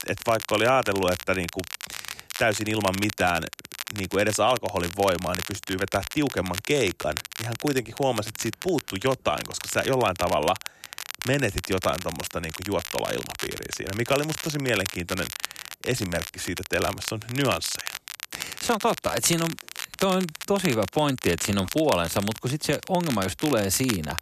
että vaikka oli ajatellut, että niin kuin täysin ilman mitään, niin kuin edes alkoholin voimaa, niin pystyy vetämään tiukemman keikan, niin hän kuitenkin huomasi, että siitä puuttuu jotain, koska sä jollain tavalla menetit jotain tuommoista niin juottola-ilmapiiriä siinä. Mikä oli musta tosi mielenkiintoinen esimerkki siitä, että elämässä on nyansseja. Se on totta, että siinä on... Se on tosi hyvä pointti, että siinä on puolensa, mutta sitten se ongelma jos tulee siinä,